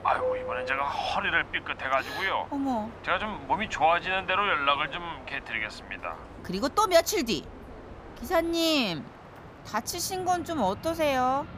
아이고, 이번엔 제가 허리를 삐끗해 가지고요. 제가 좀 몸이 좋아지는 대로 연락을 좀 해드리겠습니다. 그리고 또 며칠 뒤 기사님 다치신 건좀 어떠세요?